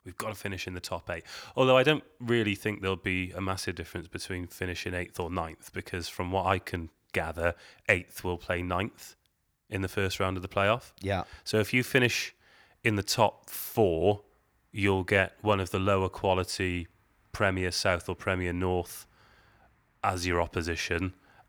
We've got to finish in the top eight. Although I don't really think there'll be a massive difference between finishing eighth or ninth, because from what I can gather, eighth will play ninth in the first round of the playoff. Yeah. So if you finish in the top four You'll get one of the lower quality, Premier South or Premier North, as your opposition,